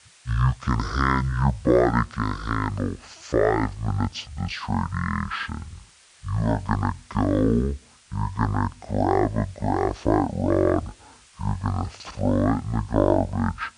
You can hand your body, can handle five minutes of this radiation. You are going to go, you're going to grab a graphite rod, you're going to throw it in the garbage,